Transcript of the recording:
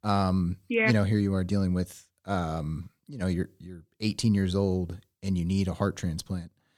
um, yeah. you know, here you are dealing with, um, you know, you're you're 18 years old and you need a heart transplant.